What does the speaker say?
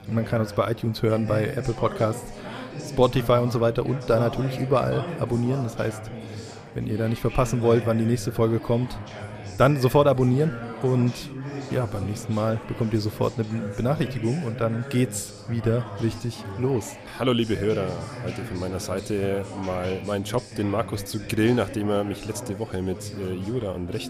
man kann uns bei iTunes hören, bei Apple Podcasts, Spotify und so weiter und da natürlich überall abonnieren. Das heißt, wenn ihr da nicht verpassen wollt, wann die nächste Folge kommt, dann sofort abonnieren und ja, beim nächsten Mal bekommt ihr sofort eine Benachrichtigung und dann geht's wieder richtig los. Hallo liebe Hörer, heute von meiner Seite mal meinen Job den Markus zu grillen, nachdem er mich letzte Woche mit äh, Jura und